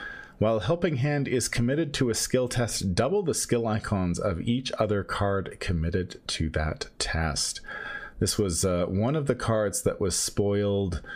While helping hand is committed to a skill test double the skill icons of each other card committed to that test. This was uh, one of the cards that was spoiled